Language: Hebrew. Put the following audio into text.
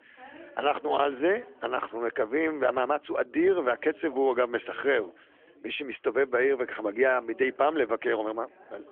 אנחנו על זה, אנחנו מקווים, והמאמץ הוא אדיר, והקצב הוא אגב מסחרר. מי שמסתובב בעיר וככה מגיע מדי פעם לבקר, אומר מה,